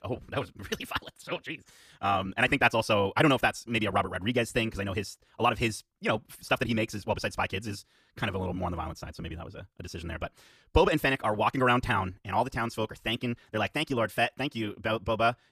"Oh, that was really violent. Oh, jeez." Um, and I think that's also I don't know if that's maybe a Robert Rodriguez thing because I know his a lot of his you know f- stuff that he makes is well besides Spy Kids is kind of a little more on the violent side so maybe that was a, a decision there but Boba and Fennec are walking around town and all the townsfolk are thanking they're like thank you Lord Fett thank you Bo- Boba